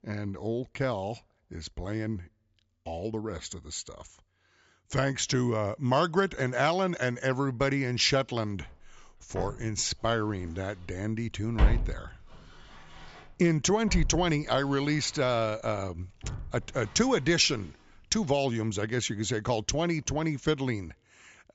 and old Cal is playing all the rest of the stuff. Thanks to uh, Margaret and Alan and everybody in Shetland for inspiring that dandy tune right there. In 2020, I released uh, uh, a, a two edition, two volumes, I guess you could say, called 2020 Fiddling.